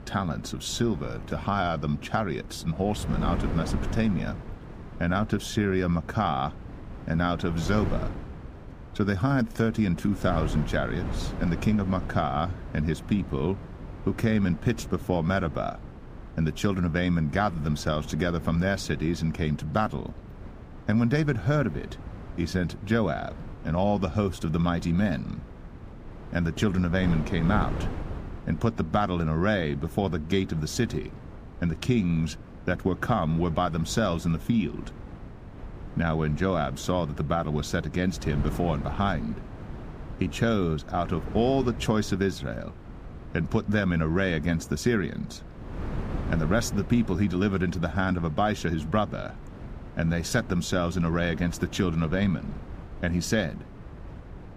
talents of silver to hire them chariots and horsemen out of Mesopotamia, and out of Syria Makkah, and out of Zobah. So they hired thirty and two thousand chariots, and the king of Makkah and his people, who came and pitched before Meribah. And the children of Ammon gathered themselves together from their cities, and came to battle. And when David heard of it, he sent Joab and all the host of the mighty men. And the children of Ammon came out, and put the battle in array before the gate of the city, and the kings that were come were by themselves in the field. Now when Joab saw that the battle was set against him before and behind, he chose out of all the choice of Israel, and put them in array against the Syrians. And the rest of the people he delivered into the hand of Abishah his brother, and they set themselves in array against the children of Ammon. And he said,